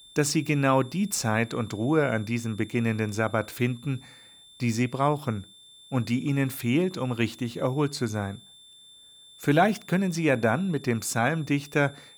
dass Sie genau die Zeit und Ruhe an diesem beginnenden Sabbat finden, die Sie brauchen und die ihnen fehlt, um richtig erholt zu sein. Vielleicht können Sie ja dann mit dem Psalmdichter